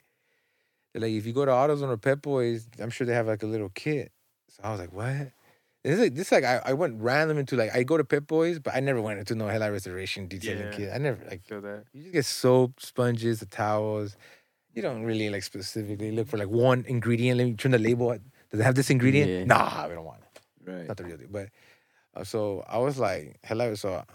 They're Like, if you go to AutoZone or Pet Boys, I'm sure they have like a little kit. So I was like, what? This is like, this is like I, I went random into like I go to Pet Boys, but I never went into no headlight restoration detailing yeah, kit. I never like that. you just get soap, sponges, the towels. You don't really like specifically look for like one ingredient. Let me turn the label. On. Does it have this ingredient? Yeah. Nah, we don't want it. Right. Not the real deal. But uh, so I was like, hello So